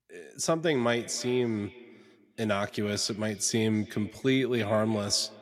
it something might seem innocuous, it might seem completely harmless,